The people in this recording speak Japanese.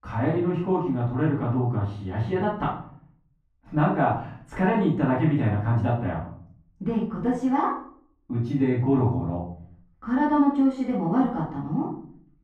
帰りの飛行機が取れるかどうかヒヤヒヤだった。なんか、疲れに行っただけみたいな感じだったよ。で、今年はうちでゴロゴロ。体の調子でも悪かったの